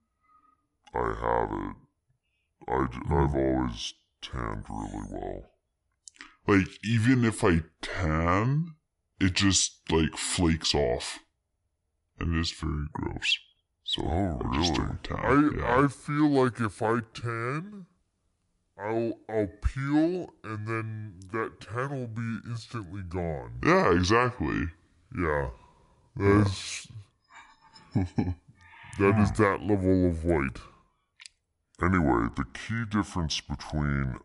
i have it I, mm. i've always tanned really well like even if i tan it just like flakes off and it's very gross so oh I really just don't tan. i yeah. i feel like if i tan i'll i'll peel and then that tan will be instantly gone yeah exactly yeah that's that, yeah. Is, that hmm. is that level of white Anyway, the key difference between